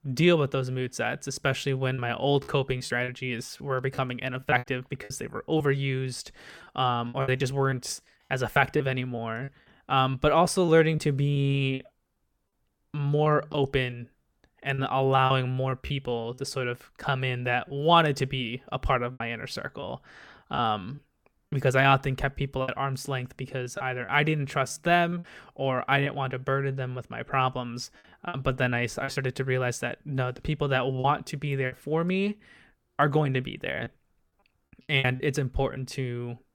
deal with those mood sets, especially when my old coping strategies were becoming ineffective because they were overused, um, or they just weren't as effective anymore. Um, but also learning to be more open. And allowing more people to sort of come in that wanted to be a part of my inner circle. Um, because I often kept people at arm's length because either I didn't trust them or I didn't want to burden them with my problems. Um, but then I, I started to realize that no, the people that want to be there for me are going to be there. And it's important to